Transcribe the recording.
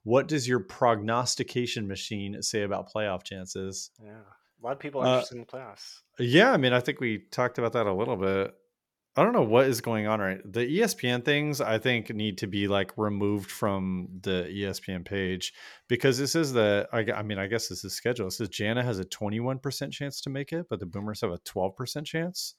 what does your prognostication machine say about playoff chances? Yeah, a lot of people are uh, interested in the playoffs. Yeah, I mean, I think we talked about that a little bit. I don't know what is going on. Right, the ESPN things I think need to be like removed from the ESPN page because this is the. I, I mean, I guess this is the schedule. This so Jana has a twenty one percent chance to make it, but the Boomers have a twelve percent chance.